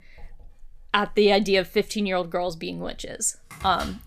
at the idea of fifteen-year-old girls being witches. Um,